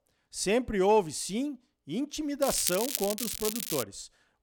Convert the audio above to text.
Sempre houve, sim, intimidação contra os produtores.